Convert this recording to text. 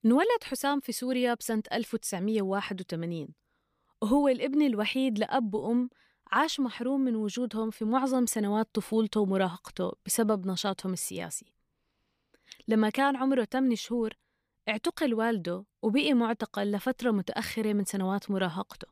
انولد حسام في سوريا بسنه 1981 وهو الابن الوحيد لاب وام عاش محروم من وجودهم في معظم سنوات طفولته ومراهقته بسبب نشاطهم السياسي لما كان عمره 8 شهور اعتقل والده وبقي معتقل لفترة متأخرة من سنوات مراهقته